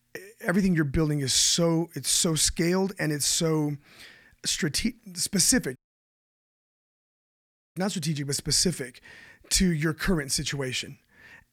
everything you're building is so it's so scaled and it's so strate- specific, not strategic, but specific to your current situation.